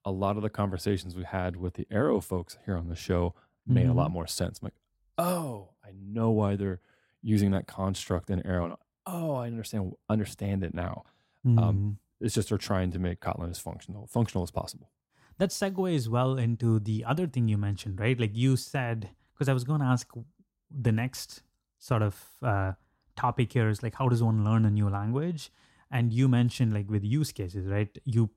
a lot of the conversations we had with the Arrow folks here on the show made mm-hmm. a lot more sense. I'm like, oh, I know why they're using that construct in Arrow, and oh, I understand understand it now. Mm-hmm. Um, it's just they're trying to make Kotlin as functional, functional as possible. That segues well into the other thing you mentioned, right? Like you said, because I was going to ask the next sort of. Uh, Topic here is like, how does one learn a new language? And you mentioned, like, with use cases, right? You